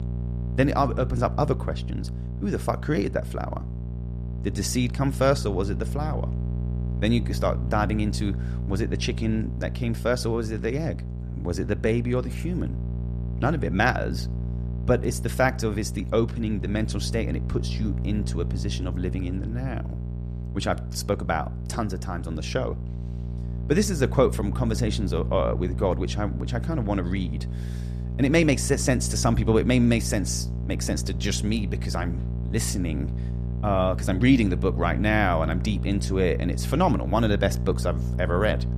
Then it opens up other questions. Who the fuck created that flower? Did the seed come first or was it the flower? Then you can start diving into was it the chicken that came first or was it the egg? Was it the baby or the human? None of it matters. But it's the fact of it's the opening, the mental state, and it puts you into a position of living in the now, which I've spoke about tons of times on the show. But this is a quote from conversations with God, which I which I kind of want to read, and it may make sense to some people. but It may make sense make sense to just me because I'm listening, because uh, I'm reading the book right now, and I'm deep into it, and it's phenomenal, one of the best books I've ever read.